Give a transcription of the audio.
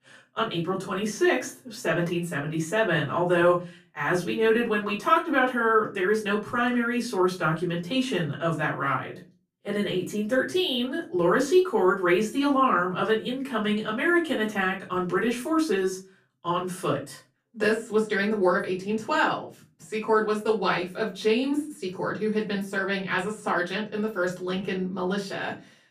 on April 26, 1777, although, as we noted when we talked about her, there is no primary source documentation of that ride. And in 1813, Laura Secord raised the alarm of an incoming American attack on British forces on foot. This was during the War of 1812. Secord was the wife of James Secord, who had been serving as a sergeant in the 1st Lincoln Militia.